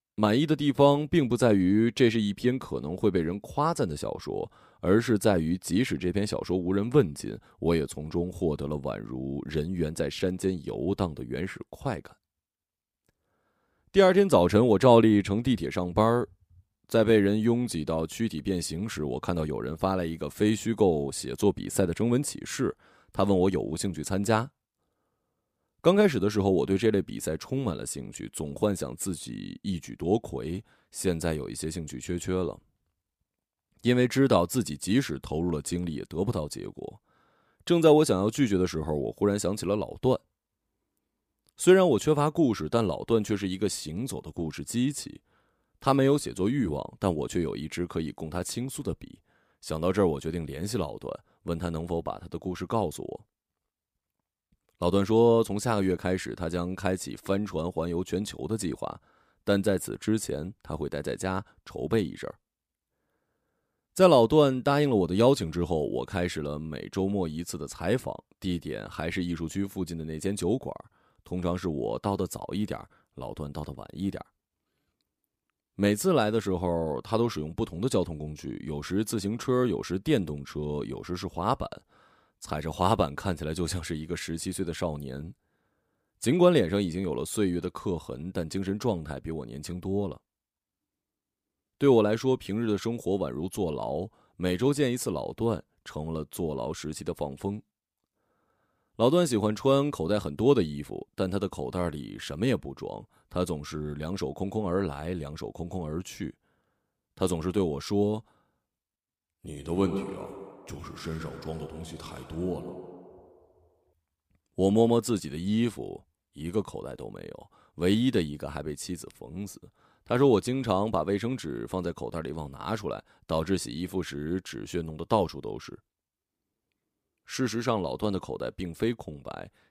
满意的地方并不在于这是一篇可能会被人夸赞的小说，而是在于即使这篇小说无人问津，我也从中获得了宛如人猿在山间游荡的原始快感。第二天早晨，我照例乘地铁上班，在被人拥挤到躯体变形时，我看到有人发来一个非虚构写作比赛的征文启事，他问我有无兴趣参加。刚开始的时候，我对这类比赛充满了兴趣，总幻想自己一举夺魁。现在有一些兴趣缺缺了，因为知道自己即使投入了精力，也得不到结果。正在我想要拒绝的时候，我忽然想起了老段。虽然我缺乏故事，但老段却是一个行走的故事机器。他没有写作欲望，但我却有一支可以供他倾诉的笔。想到这儿，我决定联系老段，问他能否把他的故事告诉我。老段说，从下个月开始，他将开启帆船环游全球的计划，但在此之前，他会待在家筹备一阵儿。在老段答应了我的邀请之后，我开始了每周末一次的采访，地点还是艺术区附近的那间酒馆。通常是我到的早一点，老段到的晚一点。每次来的时候，他都使用不同的交通工具，有时自行车，有时电动车，有时是滑板。踩着滑板，看起来就像是一个十七岁的少年。尽管脸上已经有了岁月的刻痕，但精神状态比我年轻多了。对我来说，平日的生活宛如坐牢，每周见一次老段，成了坐牢时期的放风。老段喜欢穿口袋很多的衣服，但他的口袋里什么也不装。他总是两手空空而来，两手空空而去。他总是对我说：“你的问题啊。”就是身上装的东西太多了。我摸摸自己的衣服，一个口袋都没有，唯一的一个还被妻子缝死。他说我经常把卫生纸放在口袋里，忘拿出来，导致洗衣服时纸屑弄得到处都是。事实上，老段的口袋并非空白